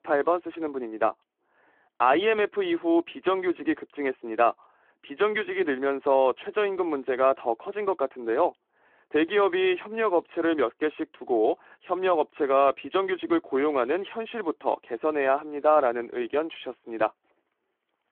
6148번 쓰시는 분입니다. IMF 이후 비정규직이 급증했습니다. 비정규직이 늘면서 최저임금 문제가 더 커진 것 같은데요. 대기업이 협력업체를 몇 개씩 두고 협력업체가 비정규직을 고용하는 현실부터 개선해야 합니다라는 의견 주셨습니다.